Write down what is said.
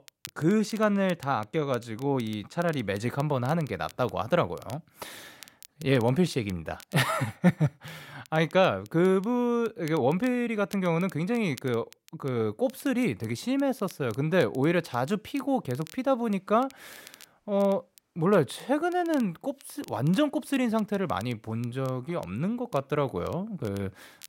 그 시간을 다 아껴가지고 이 차라리 매직 한번 하는 게 낫다고 하더라고요. 예, 원필 씨 얘기입니다. 아, 그니까 그 분, 원필이 같은 경우는 굉장히 그, 그, 꼽슬이 되게 심했었어요. 근데 오히려 자주 피고 계속 피다 보니까, 어, 몰라요. 최근에는 꼽슬, 곱슬 완전 꼽슬인 상태를 많이 본 적이 없는 것 같더라고요. 그,